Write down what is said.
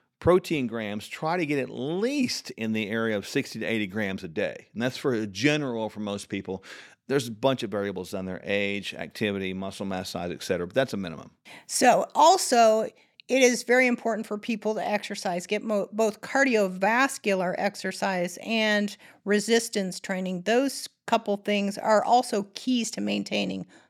protein grams try to get at least in the area of 60 to 80 grams a day. And that's for a general for most people. There's a bunch of variables on there, age, activity, muscle mass size, et cetera, but that's a minimum. So also, it is very important for people to exercise, get mo- both cardiovascular exercise and resistance training. Those couple things are also keys to maintaining